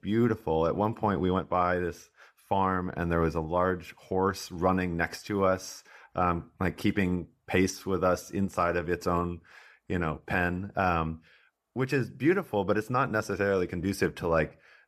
beautiful at one point we went by this farm and there was a large horse running next to us um like keeping pace with us inside of its own you know pen um which is beautiful but it's not necessarily conducive to like